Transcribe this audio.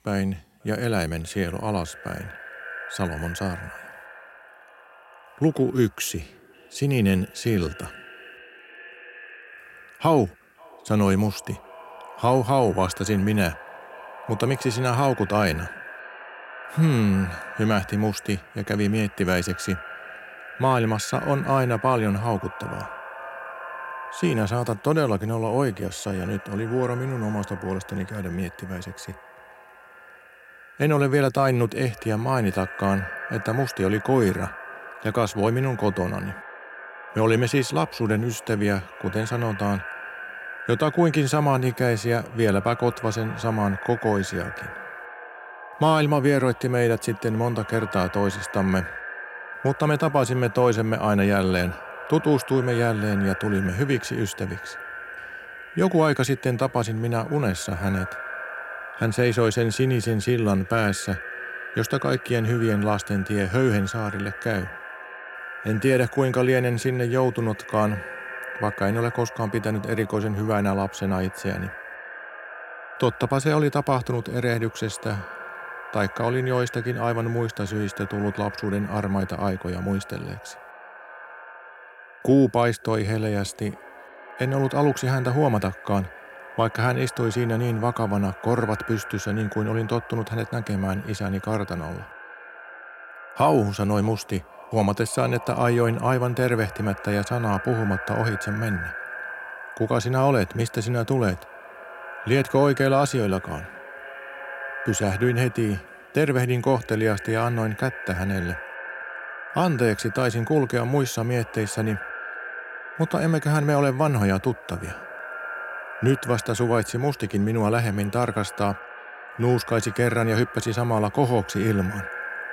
ja eläimen sielu alaspäin, Salomon saarnaaja. Luku yksi, sininen silta. Hau, sanoi musti. Hau, hau, vastasin minä. Mutta miksi sinä haukut aina? Hmm, hymähti musti ja kävi miettiväiseksi. Maailmassa on aina paljon haukuttavaa. Siinä saatat todellakin olla oikeassa ja nyt oli vuoro minun omasta puolestani käydä miettiväiseksi. En ole vielä tainnut ehtiä mainitakaan, että musti oli koira ja kasvoi minun kotonani. Me olimme siis lapsuuden ystäviä, kuten sanotaan, jota kuinkin samanikäisiä, vieläpä kotvasen saman kokoisiakin. Maailma vieroitti meidät sitten monta kertaa toisistamme, mutta me tapasimme toisemme aina jälleen. Tutustuimme jälleen ja tulimme hyviksi ystäviksi. Joku aika sitten tapasin minä unessa hänet. Hän seisoi sen sinisen sillan päässä, josta kaikkien hyvien lasten tie höyhen saarille käy. En tiedä kuinka lienen sinne joutunutkaan, vaikka en ole koskaan pitänyt erikoisen hyvänä lapsena itseäni. Tottapa se oli tapahtunut erehdyksestä, taikka olin joistakin aivan muista syistä tullut lapsuuden armaita aikoja muistelleeksi. Kuu paistoi heleästi. En ollut aluksi häntä huomatakaan, vaikka hän istui siinä niin vakavana korvat pystyssä, niin kuin olin tottunut hänet näkemään isäni kartanolla. Hauhu sanoi musti, huomatessaan, että ajoin aivan tervehtimättä ja sanaa puhumatta ohitse mennä. Kuka sinä olet, mistä sinä tulet? Lietkö oikeilla asioillakaan? Pysähdyin heti, tervehdin kohteliaasti ja annoin kättä hänelle. Anteeksi taisin kulkea muissa mietteissäni, mutta emmeköhän me ole vanhoja tuttavia. Nyt vasta suvaitsi mustikin minua lähemmin tarkastaa. Nuuskaisi kerran ja hyppäsi samalla kohoksi ilmaan.